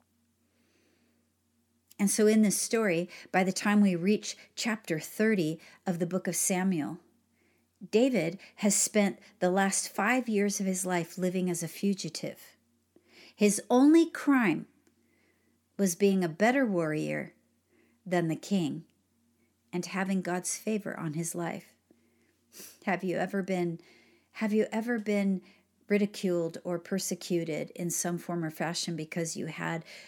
And so, in this story, by the time we reach chapter 30 of the book of Samuel, David has spent the last five years of his life living as a fugitive. His only crime was being a better warrior than the king and having god's favor on his life have you ever been have you ever been ridiculed or persecuted in some form or fashion because you had